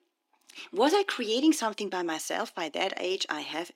was I creating something by myself by that age I have